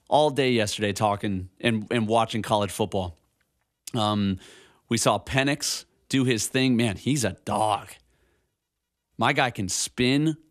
all day yesterday, talking and, and watching college football. Um, we saw Penix do his thing. Man, he's a dog. My guy can spin